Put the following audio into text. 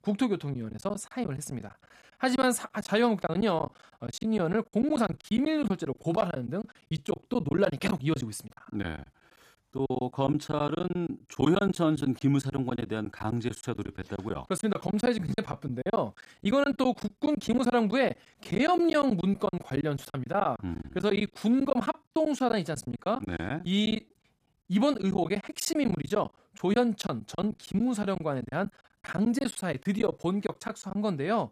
국토교통위원회에서 사임을 했습니다. 하지만 사, 자유한국당은요 신의원을 공무상 기밀 누설죄로 고발하는 등 이쪽도 논란이 계속 이어지고 있습니다. 네. 또 검찰은 조현천 전, 전 기무사령관에 대한 강제 수사 돌입했다고요. 그렇습니다. 검찰이 지금 굉장히 바쁜데요. 이거는 또 국군 기무사령부의 개업령 문건 관련 수사입니다. 음. 그래서 이 군검 합동 수사단 있지 않습니까? 네. 이 이번 의혹의 핵심 인물이죠. 조현천 전 김무사령관에 대한 강제수사에 드디어 본격 착수한 건데요.